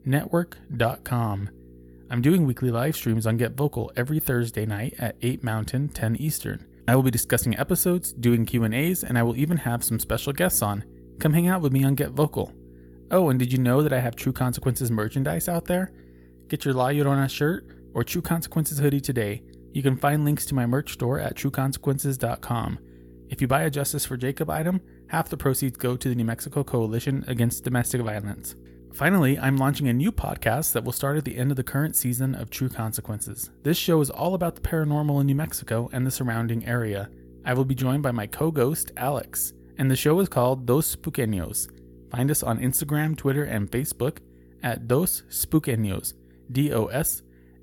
network.com i'm doing weekly live streams on get vocal every thursday night at 8 mountain 10 eastern i will be discussing episodes doing q&as and i will even have some special guests on come hang out with me on get vocal oh and did you know that i have true consequences merchandise out there get your La on shirt or true consequences hoodie today you can find links to my merch store at trueconsequences.com if you buy a justice for jacob item half the proceeds go to the new mexico coalition against domestic violence Finally, I'm launching a new podcast that will start at the end of the current season of True Consequences. This show is all about the paranormal in New Mexico and the surrounding area. I will be joined by my co-ghost, Alex, and the show is called Dos Spuqueños. Find us on Instagram, Twitter, and Facebook at Dos Spuqueños,